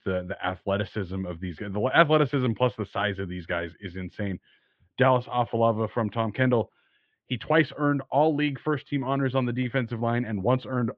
the the athleticism of these guys, the athleticism plus the size of these guys is insane. Dallas Offalava from Tom Kendall. He twice earned all league first team honors on the defensive line and once earned